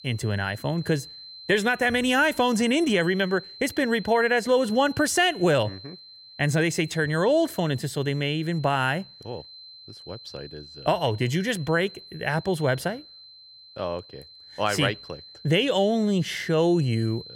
into an iPhone cuz there's not that many iPhones in India, remember? It's been reported as low as 1% will. Mm-hmm and so they say turn your old phone into so they may even buy. oh this website is uh... oh did you just break apple's website oh okay Oh, i right clicked. they only show you uh.